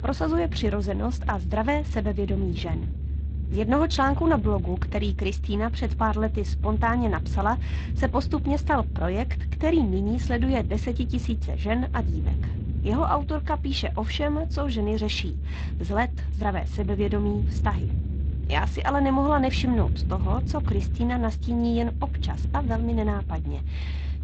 prosazuje přirozenost a zdravé sebevědomí žen. Z jednoho článku na blogu, který Kristýna před pár lety spontánně napsala, se postupně stal projekt, který nyní sleduje desetitisíce žen a dívek. Jeho autorka píše o všem, co ženy řeší. Vzhled, zdravé sebevědomí, vztahy. Já si ale nemohla nevšimnout toho, co Kristýna nastíní jen občas a velmi nenápadně: